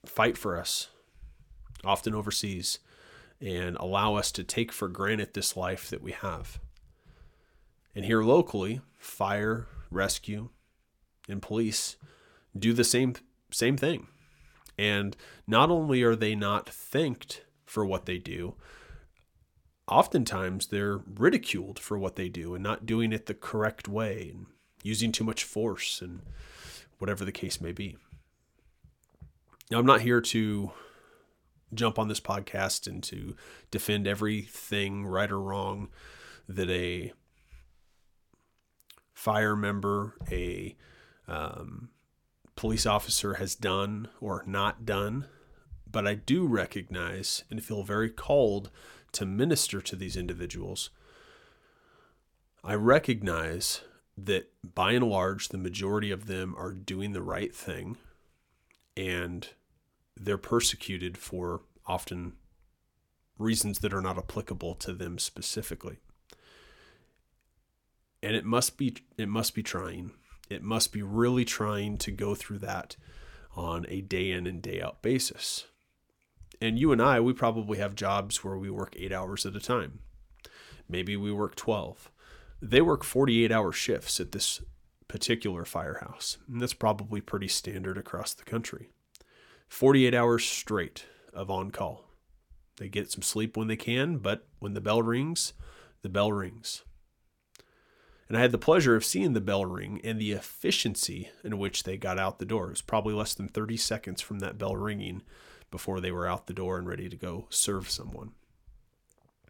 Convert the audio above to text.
fight for us often overseas and allow us to take for granted this life that we have and here locally fire rescue and police do the same same thing and not only are they not thanked for what they do Oftentimes, they're ridiculed for what they do and not doing it the correct way and using too much force and whatever the case may be. Now, I'm not here to jump on this podcast and to defend everything, right or wrong, that a fire member, a um, police officer has done or not done. But I do recognize and feel very called to minister to these individuals. I recognize that by and large, the majority of them are doing the right thing and they're persecuted for often reasons that are not applicable to them specifically. And it must be, it must be trying. It must be really trying to go through that on a day in and day out basis. And you and I, we probably have jobs where we work eight hours at a time. Maybe we work 12. They work 48 hour shifts at this particular firehouse. And that's probably pretty standard across the country. 48 hours straight of on call. They get some sleep when they can, but when the bell rings, the bell rings. And I had the pleasure of seeing the bell ring and the efficiency in which they got out the door. It was probably less than 30 seconds from that bell ringing. Before they were out the door and ready to go serve someone.